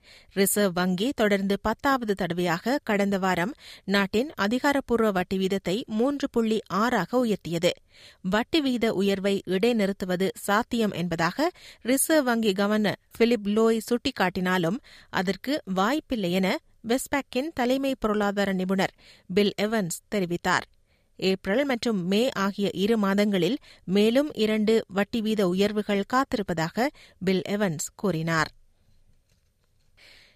reserve வங்கி தொடர்ந்து பத்தாவது தடவையாக கடந்த வாரம் நாட்டின் அதிகாரப்பூர்வ வட்டி வீதத்தை மூன்று புள்ளி ஆறாக உயர்த்தியது வட்டி வீத உயர்வை இடைநிறுத்துவது சாத்தியம் என்பதாக ரிசர்வ் வங்கி கவர்னர் பிலிப் லோய் சுட்டிக்காட்டினாலும் அதற்கு வாய்ப்பில்லை என வெஸ்பேக்கின் தலைமை பொருளாதார நிபுணர் பில் எவன்ஸ் தெரிவித்தார் ஏப்ரல் மற்றும் மே ஆகிய இரு மாதங்களில் மேலும் இரண்டு வட்டி வீத உயர்வுகள் காத்திருப்பதாக பில் எவன்ஸ் கூறினார்